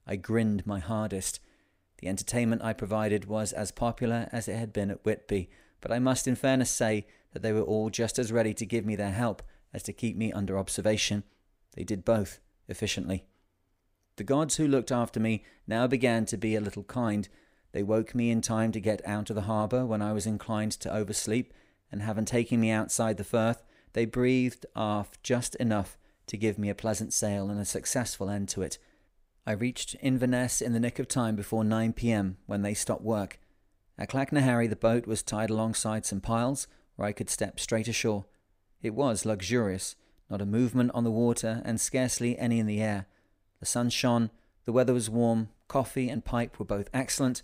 I grinned my hardest the entertainment I provided was as popular as it had been at Whitby, but I must, in fairness, say that they were all just as ready to give me their help as to keep me under observation. They did both efficiently. The gods who looked after me now began to be a little kind. They woke me in time to get out of the harbour when I was inclined to oversleep, and having taken me outside the firth, they breathed off just enough to give me a pleasant sail and a successful end to it. I reached Inverness in the nick of time before nine PM when they stopped work. At Clacknaharry the boat was tied alongside some piles where I could step straight ashore. It was luxurious, not a movement on the water and scarcely any in the air. The sun shone, the weather was warm, coffee and pipe were both excellent,